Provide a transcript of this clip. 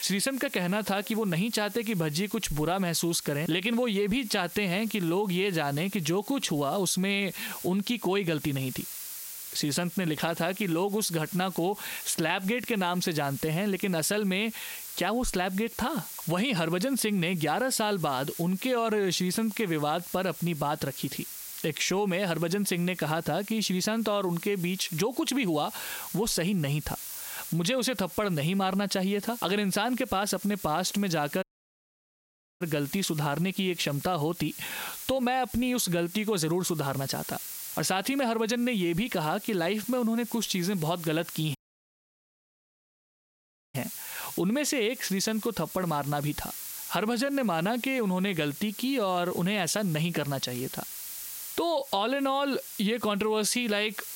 श्रीसंत का कहना था कि वो नहीं चाहते कि भज्जी कुछ बुरा महसूस करें लेकिन वो ये भी चाहते हैं कि लोग ये जाने कि जो कुछ हुआ उसमें उनकी कोई गलती नहीं थी सिंह ने, ने कहा था कि श्रीसंत और उनके बीच जो कुछ भी हुआ वो सही नहीं था मुझे उसे थप्पड़ नहीं मारना चाहिए था अगर इंसान के पास अपने पास्ट में जाकर गलती सुधारने की एक क्षमता होती तो मैं अपनी उस गलती को जरूर सुधारना चाहता और साथ ही में हरभजन ने यह भी कहा कि लाइफ में उन्होंने कुछ चीज़ें बहुत गलत की हैं उनमें से एक रिसंत को थप्पड़ मारना भी था हरभजन ने माना कि उन्होंने गलती की और उन्हें ऐसा नहीं करना चाहिए था तो ऑल एंड ऑल ये कंट्रोवर्सी लाइक